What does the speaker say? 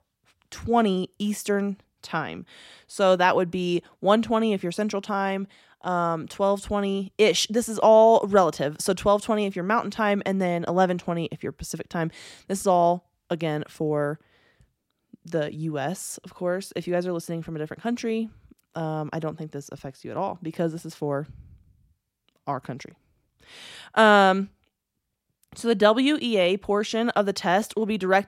eastern Time, so that would be one twenty if you're Central Time, um, twelve twenty ish. This is all relative. So twelve twenty if you're Mountain Time, and then eleven twenty if you're Pacific Time. This is all again for the U.S. Of course, if you guys are listening from a different country, um, I don't think this affects you at all because this is for our country. Um, so the WEA portion of the test will be